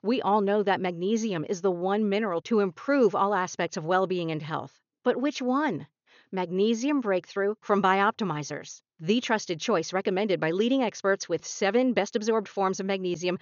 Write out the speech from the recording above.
we all know that magnesium is the one mineral to improve all aspects of well being and health. But which one? Magnesium Breakthrough from Bioptimizers. The trusted choice recommended by leading experts with seven best absorbed forms of magnesium